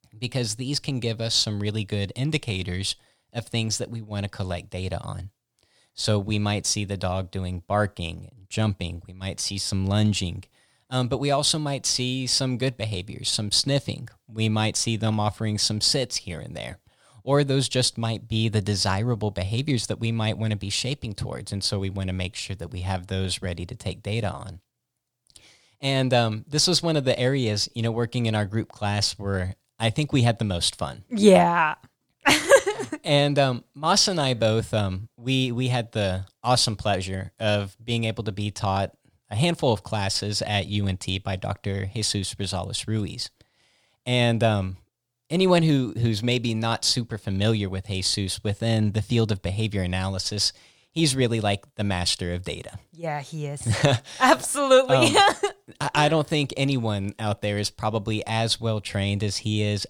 because these can give us some really good indicators of things that we want to collect data on. so we might see the dog doing barking and jumping, we might see some lunging, um, but we also might see some good behaviors, some sniffing. we might see them offering some sits here and there. or those just might be the desirable behaviors that we might want to be shaping towards. and so we want to make sure that we have those ready to take data on. And um, this was one of the areas, you know, working in our group class where I think we had the most fun. Yeah. and um Moss and I both um, we we had the awesome pleasure of being able to be taught a handful of classes at UNT by Dr. Jesus Rosales Ruiz. And um, anyone who who's maybe not super familiar with Jesus within the field of behavior analysis. He's really like the master of data. Yeah, he is absolutely. um, I don't think anyone out there is probably as well trained as he is